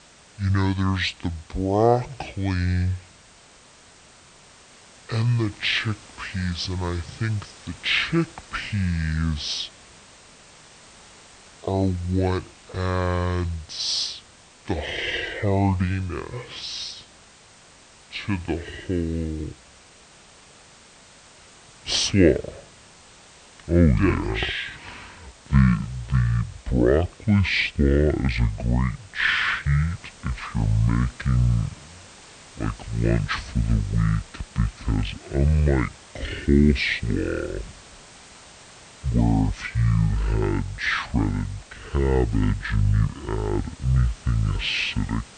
you know there's the broccoli and the chickpeas and i think the chickpeas are what adds the heartiness to the whole slaw oh dish. yeah the the broccoli slaw is a great cheat if you're making like lunch for the week, because unlike coleslaw, where if you had shredded cabbage and you add anything acidic